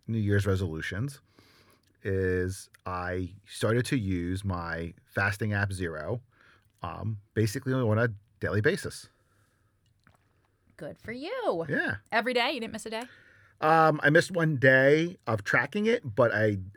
new year's resolutions is i started to use my fasting app zero um basically only on a daily basis. Good for you. Yeah. Every day, you didn't miss a day? Um I missed one day of tracking it, but I